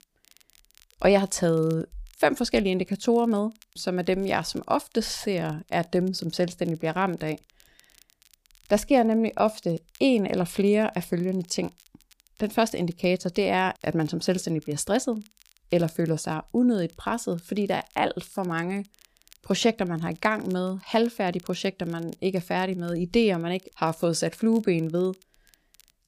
Og jeg har taget fem forskellige indikatorer med, som er dem, jeg som ofte ser, er dem, som selvstændig bliver ramt af. Der sker nemlig ofte en eller flere af følgende ting. Den første indikator, det er, at man som selvstændig bliver stresset eller føler sig unødigt presset, fordi der er alt for mange projekter, man har i gang med, halvfærdige projekter, man ikke er færdig med, idéer, man ikke har fået sat flueben ved,